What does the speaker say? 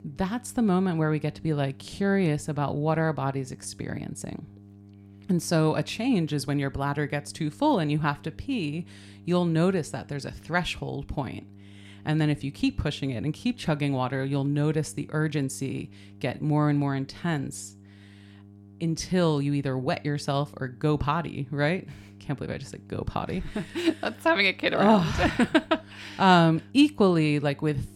that's the moment where we get to be like curious about what our body's experiencing. And so, a change is when your bladder gets too full and you have to pee, you'll notice that there's a threshold point. And then, if you keep pushing it and keep chugging water, you'll notice the urgency get more and more intense until you either wet yourself or go potty, right? Can't believe I just said go potty. That's having a kid around. um, equally, like with